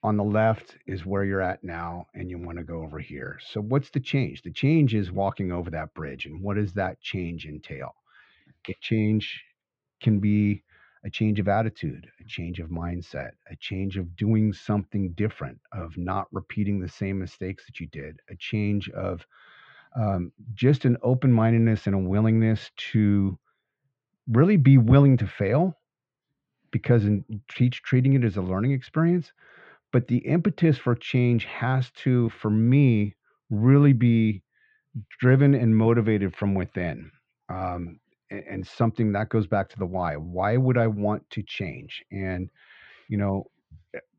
on the left is where you're at now and you want to go over here so what's the change the change is walking over that bridge and what does that change entail a change can be a change of attitude a change of mindset a change of doing something different of not repeating the same mistakes that you did a change of um, just an open-mindedness and a willingness to really be willing to fail because in teach treating it as a learning experience but the impetus for change has to, for me, really be driven and motivated from within, um, and something that goes back to the why. Why would I want to change? And you know,